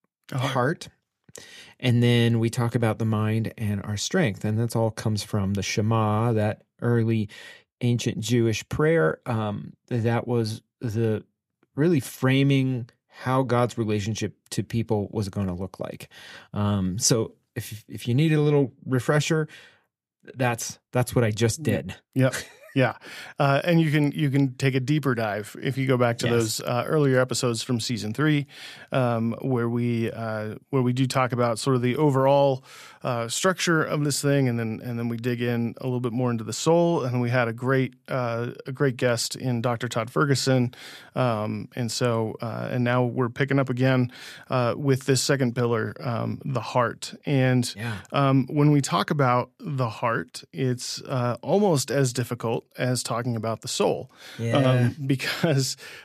heart, and then we talk about the mind and our strength. And that's all comes from the Shema, that early ancient Jewish prayer um, that was the really framing how God's relationship to people was going to look like. Um so if if you need a little refresher that's that's what I just did. Yep. Yeah, uh, and you can you can take a deeper dive if you go back to yes. those uh, earlier episodes from season three, um, where we uh, where we do talk about sort of the overall uh, structure of this thing, and then and then we dig in a little bit more into the soul. And we had a great uh, a great guest in Dr. Todd Ferguson, um, and so uh, and now we're picking up again uh, with this second pillar, um, the heart. And yeah. um, when we talk about the heart, it's uh, almost as difficult. As talking about the soul, yeah. um, because